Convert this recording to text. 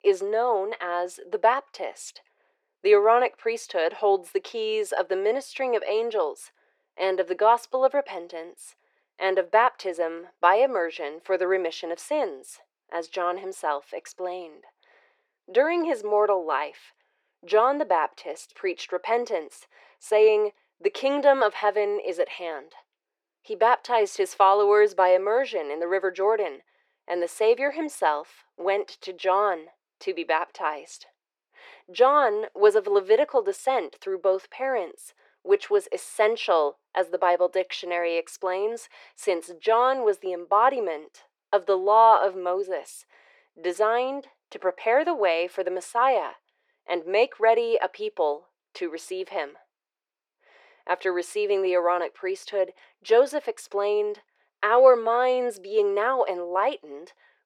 is known as the Baptist. The Aaronic priesthood holds the keys of the ministering of angels and of the gospel of repentance and of baptism by immersion for the remission of sins, as John himself explained. During his mortal life, John the Baptist preached repentance, saying, The kingdom of heaven is at hand. He baptized his followers by immersion in the River Jordan, and the Savior himself went to John to be baptized. John was of Levitical descent through both parents, which was essential, as the Bible dictionary explains, since John was the embodiment of the Law of Moses, designed to prepare the way for the Messiah and make ready a people to receive him. After receiving the Aaronic priesthood, Joseph explained Our minds being now enlightened,